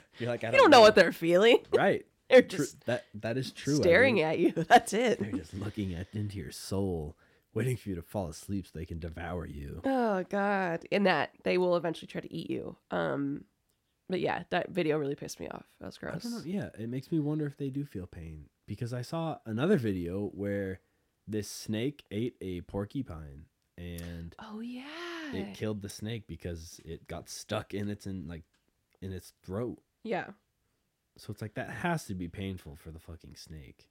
you don't know, know what they're feeling, right? They're just tr- that, that is true. Staring I mean. at you, that's it. They're just looking at into your soul, waiting for you to fall asleep so they can devour you. Oh God! And that, they will eventually try to eat you. Um, but yeah, that video really pissed me off. That was gross. I don't know. Yeah, it makes me wonder if they do feel pain because I saw another video where this snake ate a porcupine, and oh yeah it killed the snake because it got stuck in its in like in its throat. Yeah. So it's like that has to be painful for the fucking snake.